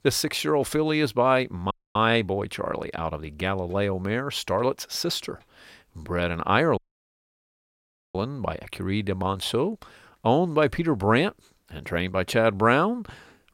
This six-year-old filly is by My Boy Charlie, out of the Galileo mare, Starlet's Sister. Bred in Ireland by Curie de Monceau, owned by Peter Brant, and trained by Chad Brown.